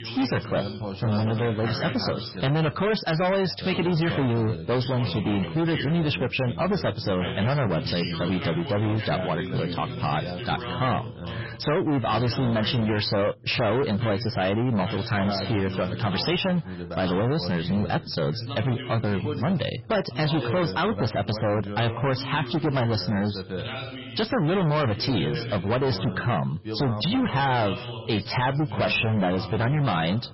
teaser clip from one of their latest episodes. And then of course, as always, to make it easier for you, those links will be included in the description of this episode and on our website www.watercoolertalkpod.com. So, we've obviously mentioned your so- show in polite society multiple times here throughout the conversation. By the way, listeners, new episodes every other Monday. But as we close out this episode, I of course have to give my listeners just a little more of a tease of what is to come. So, do you have a taboo question that has been on your mind?